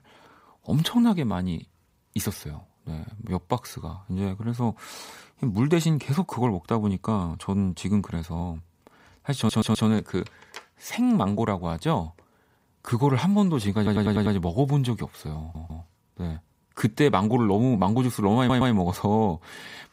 엄청나게 많이 있었어요. 네몇 박스가 이제 그래서 물 대신 계속 그걸 먹다 보니까 저는 지금 그래서 사실 저는 그생 망고라고 하죠 그거를 한 번도 지금까지 먹어본 적이 없어요. 네 그때 망고를 너무 망고 주스를 너무 많이 먹어서